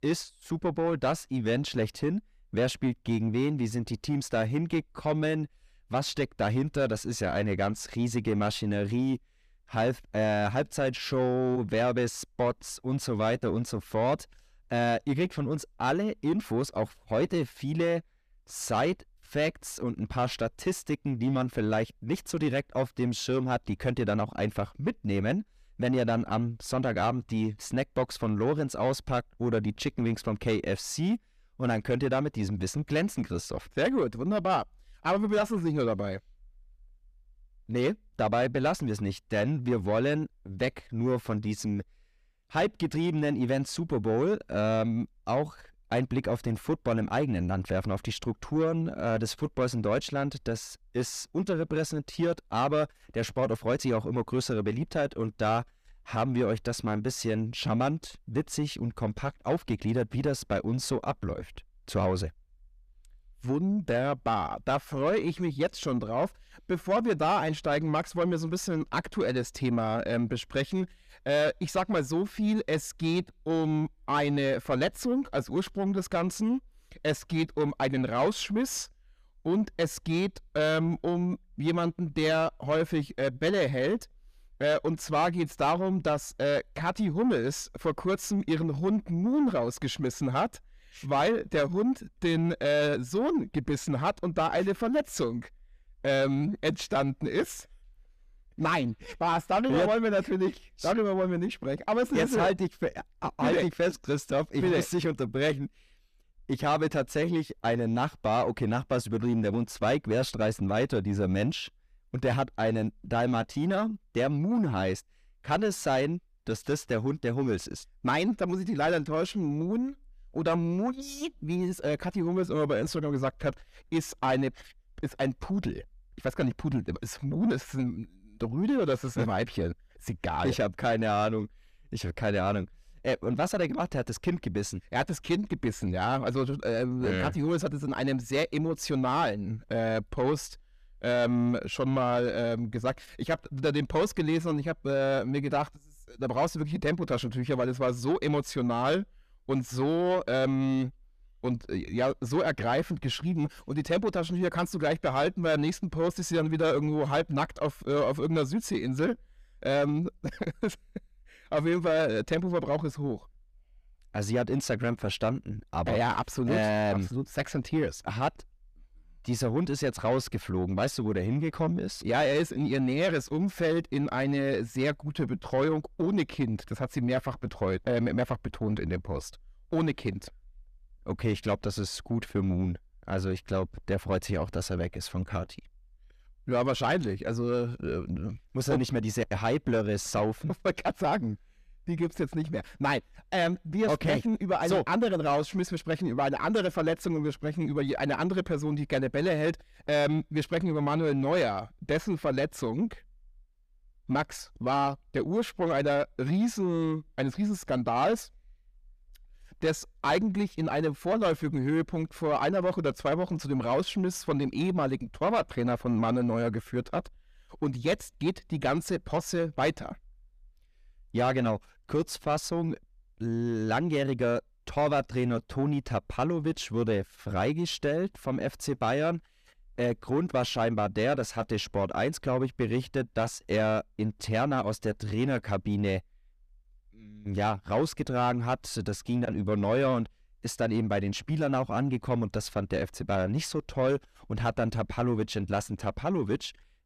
ist Super Bowl, das Event schlechthin. Wer spielt gegen wen? Wie sind die Teams da hingekommen? Was steckt dahinter? Das ist ja eine ganz riesige Maschinerie. Halb, äh, Halbzeitshow, Werbespots und so weiter und so fort. Äh, ihr kriegt von uns alle Infos, auch heute viele Side-Facts und ein paar Statistiken, die man vielleicht nicht so direkt auf dem Schirm hat. Die könnt ihr dann auch einfach mitnehmen, wenn ihr dann am Sonntagabend die Snackbox von Lorenz auspackt oder die Chicken Wings vom KFC. Und dann könnt ihr da mit diesem Wissen glänzen, Christoph. Sehr gut, wunderbar. Aber wir belassen es nicht nur dabei. Nee, dabei belassen wir es nicht, denn wir wollen weg nur von diesem. Hype getriebenen Event Super Bowl ähm, auch ein Blick auf den Football im eigenen Land werfen auf die Strukturen äh, des Footballs in Deutschland. Das ist unterrepräsentiert, aber der Sport erfreut sich auch immer größere Beliebtheit. Und da haben wir euch das mal ein bisschen charmant, witzig und kompakt aufgegliedert, wie das bei uns so abläuft zu Hause. Wunderbar, da freue ich mich jetzt schon drauf. Bevor wir da einsteigen, Max, wollen wir so ein bisschen ein aktuelles Thema ähm, besprechen. Ich sag mal so viel: Es geht um eine Verletzung als Ursprung des Ganzen. Es geht um einen Rausschmiss und es geht ähm, um jemanden, der häufig äh, Bälle hält. Äh, und zwar geht es darum, dass äh, Kathi Hummels vor kurzem ihren Hund Moon rausgeschmissen hat, weil der Hund den äh, Sohn gebissen hat und da eine Verletzung ähm, entstanden ist. Nein. Spaß. Darüber jetzt, wollen wir natürlich darüber wollen wir nicht sprechen. Aber es ist, jetzt halt ich, fe- halt bin ich bin fest, Christoph. Ich bin muss dich unterbrechen. Ich habe tatsächlich einen Nachbar. Okay, Nachbar ist übertrieben. Der wohnt zwei weiter, dieser Mensch. Und der hat einen Dalmatiner, der Moon heißt. Kann es sein, dass das der Hund der Hummels ist? Nein, da muss ich dich leider enttäuschen. Moon oder Moon, wie es äh, Kathi Hummels immer bei Instagram gesagt hat, ist, eine, ist ein Pudel. Ich weiß gar nicht, Pudel. Ist Moon ist ein Rüde oder ist das Eine ein Weibchen? Weibchen? Ist egal. Ich ja. habe keine Ahnung. Ich habe keine Ahnung. Äh, und was hat er gemacht? Er hat das Kind gebissen. Er hat das Kind gebissen, ja. Also, äh, mhm. Kathy Holmes hat es in einem sehr emotionalen äh, Post ähm, schon mal ähm, gesagt. Ich habe da den Post gelesen und ich habe äh, mir gedacht, das ist, da brauchst du wirklich die Tempotaschentücher, weil es war so emotional und so. Ähm, und ja, so ergreifend geschrieben. Und die Tempotaschen hier kannst du gleich behalten, weil im nächsten Post ist sie dann wieder irgendwo halbnackt auf, äh, auf irgendeiner Südseeinsel. Ähm auf jeden Fall, Tempoverbrauch ist hoch. Also sie hat Instagram verstanden. Aber äh, Ja, absolut, ähm, absolut. Sex and Tears hat... Dieser Hund ist jetzt rausgeflogen. Weißt du, wo der hingekommen ist? Ja, er ist in ihr näheres Umfeld, in eine sehr gute Betreuung ohne Kind. Das hat sie mehrfach, betreut, äh, mehrfach betont in dem Post. Ohne Kind. Okay, ich glaube, das ist gut für Moon. Also, ich glaube, der freut sich auch, dass er weg ist von Kati. Ja, wahrscheinlich. Also, äh, muss er okay. nicht mehr diese Hypleris saufen. Ich gerade sagen, die gibt es jetzt nicht mehr. Nein, ähm, wir okay. sprechen über einen so. anderen Rausschmiss, wir sprechen über eine andere Verletzung und wir sprechen über eine andere Person, die gerne Bälle hält. Ähm, wir sprechen über Manuel Neuer, dessen Verletzung, Max, war der Ursprung einer Riesen, eines Riesenskandals. Das eigentlich in einem vorläufigen Höhepunkt vor einer Woche oder zwei Wochen zu dem Rauschmiss von dem ehemaligen Torwarttrainer von Manuel Neuer geführt hat. Und jetzt geht die ganze Posse weiter. Ja, genau. Kurzfassung: Langjähriger Torwarttrainer Toni Tapalovic wurde freigestellt vom FC Bayern. Grund war scheinbar der, das hatte Sport 1, glaube ich, berichtet, dass er interner aus der Trainerkabine ja rausgetragen hat das ging dann über Neuer und ist dann eben bei den Spielern auch angekommen und das fand der FC Bayern nicht so toll und hat dann Tapalovic entlassen Tapalovic